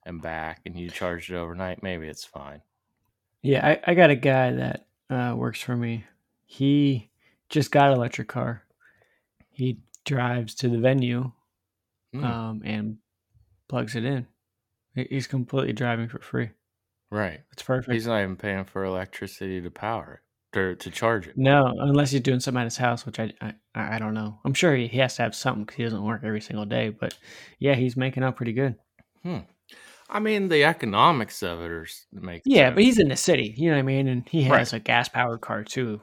and back and you charge it overnight, maybe it's fine. Yeah. I, I got a guy that, uh, works for me. He just got an electric car. He drives to the venue, mm. um, and plugs it in. He's completely driving for free. Right. It's perfect. He's not even paying for electricity to power or to, to charge it. No, unless he's doing something at his house, which I, I, I don't know. I'm sure he, he has to have something cause he doesn't work every single day, but yeah, he's making out pretty good. Hmm. I mean the economics of it make. Yeah, sense. but he's in the city, you know what I mean, and he right. has a gas-powered car too